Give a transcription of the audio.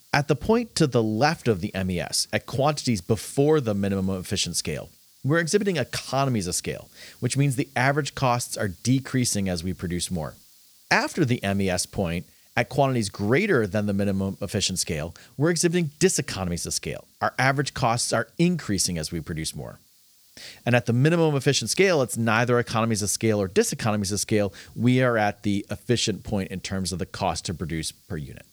at the point to the left of the MES, at quantities before the minimum efficient scale, we're exhibiting economies of scale, which means the average costs are decreasing as we produce more. After the MES point, at quantities greater than the minimum efficient scale, we're exhibiting diseconomies of scale. Our average costs are increasing as we produce more. And at the minimum efficient scale, it's neither economies of scale or diseconomies of scale. We are at the efficient point in terms of the cost to produce per unit.